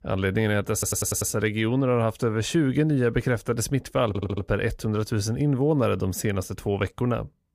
Anledningen är att dessa regioner har haft över 20 nya bekräftade smittfall per 100 000 invånare de senaste två veckorna.